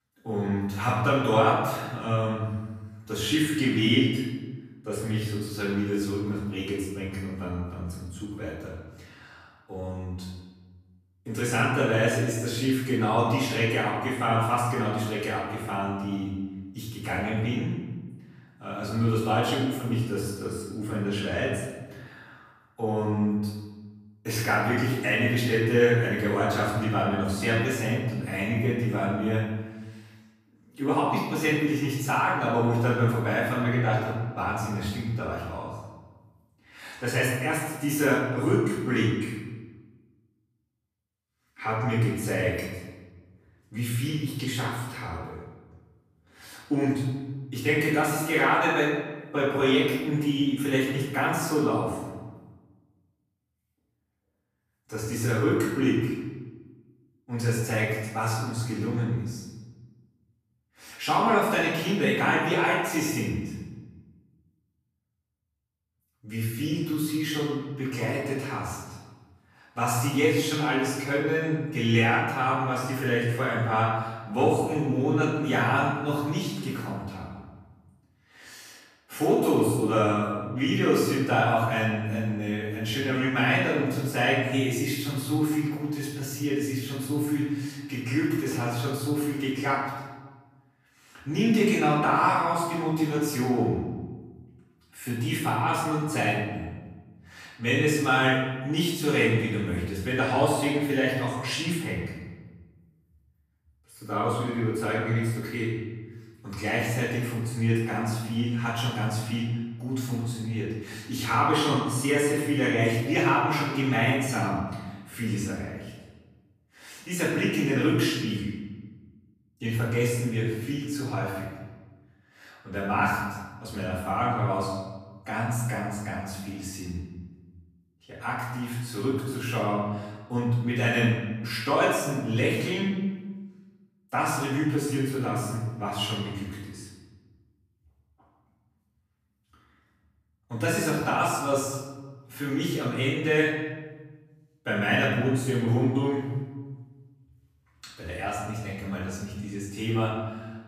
und habe dann dort äh, das Schiff gewählt, das mich sozusagen wieder zurück nach Bregenz bringt und dann, dann zum Zug weiter. Und Interessanterweise ist das Schiff genau die Strecke abgefahren, fast genau die Strecke abgefahren, die ich gegangen bin. Also nur das deutsche Ufer, nicht das, das Ufer in der Schweiz. Und es gab wirklich einige Städte, einige Ortschaften, die waren mir noch sehr präsent und einige, die waren mir überhaupt nicht präsent, will ich nicht sagen, aber wo ich dann beim Vorbeifahren mir gedacht habe, Wahnsinn, das stimmt, da war ich auch. Das heißt, erst dieser Rückblick hat mir gezeigt, wie viel ich geschafft habe. Und ich denke, das ist gerade bei, bei Projekten, die vielleicht nicht ganz so laufen, dass dieser Rückblick uns erst zeigt, was uns gelungen ist. Schau mal auf deine Kinder, egal wie alt sie sind, wie viel du sie schon begleitet hast was sie jetzt schon alles können, gelernt haben, was sie vielleicht vor ein paar Wochen, Monaten, Jahren noch nicht gekonnt haben. Fotos oder Videos sind da auch ein, ein, ein schöner Reminder, um zu zeigen, hey, es ist schon so viel Gutes passiert, es ist schon so viel geglückt, es hat schon so viel geklappt. Nimm dir genau daraus die Motivation für die Phasen und Zeiten, wenn es mal nicht so rennt, wie du möchtest, wenn der Haussegen vielleicht auch schief hängt, dass du daraus wieder die Überzeugung gewinnst, okay. Und gleichzeitig funktioniert ganz viel, hat schon ganz viel gut funktioniert. Ich habe schon sehr, sehr viel erreicht. Wir haben schon gemeinsam vieles erreicht. Dieser Blick in den Rückspiegel, den vergessen wir viel zu häufig. Und er macht aus meiner Erfahrung heraus ganz, ganz, ganz viel Sinn. Hier aktiv zurückzuschauen und mit einem stolzen Lächeln das Revue passieren zu lassen, was schon geglückt ist. Und das ist auch das, was für mich am Ende bei meiner Bodenseeumrundung, bei der ersten, ich denke mal, dass mich dieses Thema